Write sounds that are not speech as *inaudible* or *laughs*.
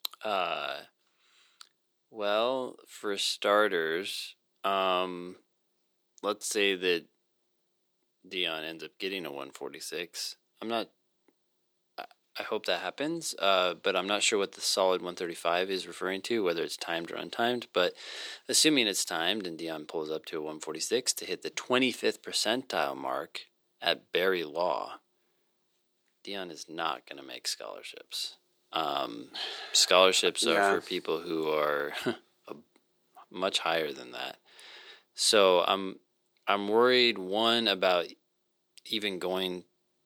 Uh, well, for starters, um. Let's say that Dion ends up getting a 146. I'm not, I hope that happens, uh, but I'm not sure what the solid 135 is referring to, whether it's timed or untimed. But assuming it's timed and Dion pulls up to a 146 to hit the 25th percentile mark at Barry Law, Dion is not going to make scholarships. Um, scholarships *laughs* yeah. are for people who are *laughs* a, much higher than that. So I'm, I'm worried, one, about even going